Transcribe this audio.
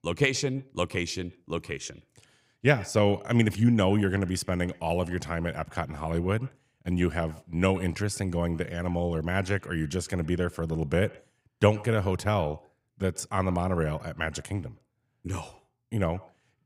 location location location yeah. So, I mean, if you know you're going to be spending all of your time at Epcot in Hollywood and you have no interest in going to Animal or Magic, or you're just going to be there for a little bit, don't get a hotel that's on the monorail at Magic Kingdom. No. You know,